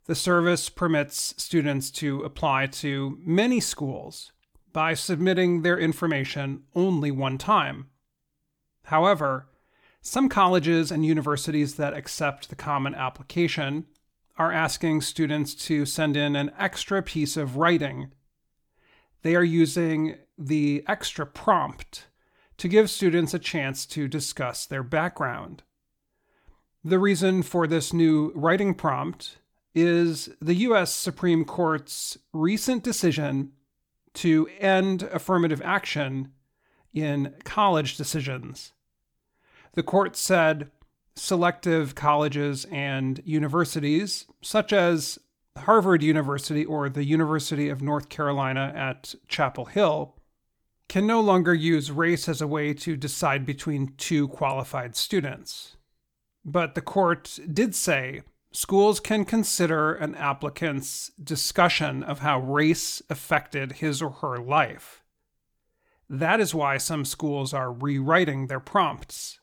The service permits students to apply to many schools. By submitting their information only one time. However, some colleges and universities that accept the common application are asking students to send in an extra piece of writing. They are using the extra prompt to give students a chance to discuss their background. The reason for this new writing prompt is the US Supreme Court's recent decision. To end affirmative action in college decisions. The court said selective colleges and universities, such as Harvard University or the University of North Carolina at Chapel Hill, can no longer use race as a way to decide between two qualified students. But the court did say. Schools can consider an applicant's discussion of how race affected his or her life. That is why some schools are rewriting their prompts.